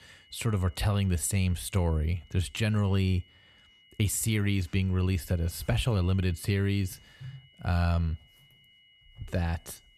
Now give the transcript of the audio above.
sort of are telling the same story. There's generally a series being released at a special, a limited series um, that